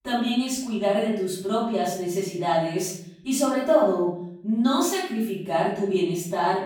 También es cuidar de tus propias necesidades y sobre todo no sacrificar tu bienestar